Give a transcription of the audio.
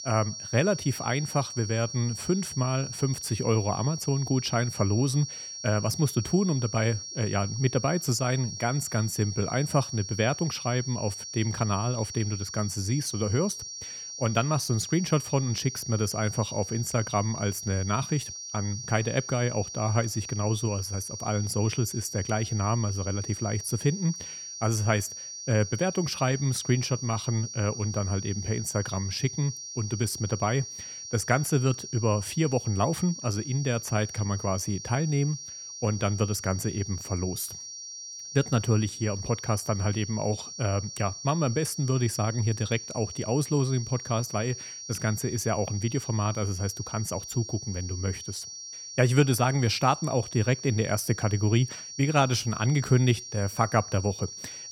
Ähm, relativ einfach, wir werden mal 50 Euro Amazon-Gutschein verlosen. Äh, was musst du tun, um dabei äh, ja, mit dabei zu sein? Ganz, ganz simpel: einfach eine Bewertung schreiben auf dem Kanal, auf dem du das Ganze siehst oder hörst, und dann machst du einen Screenshot von und schickst mir das einfach auf Instagram als eine Nachricht an Kai der App Guy. Auch da heiße ich genauso, also das heißt auf allen Socials ist der gleiche Name, also relativ leicht zu finden. Also das heißt Bewertung schreiben, Screenshot machen und dann halt eben per Instagram schicken und du bist mit dabei. Das Ganze wird über vier Wochen laufen, also in der Zeit kann man quasi teilnehmen und dann wird das Ganze eben verlost. Wird natürlich hier im Podcast dann halt eben auch, ja, machen wir am besten, würde ich sagen, hier direkt auch die Auslosung im Podcast, weil das Ganze ist ja auch ein Videoformat, also das heißt, du kannst auch zugucken, wenn du möchtest. Ja, ich würde sagen, wir starten auch direkt in die erste Kategorie, wie gerade schon angekündigt, der Fuck-Up der Woche.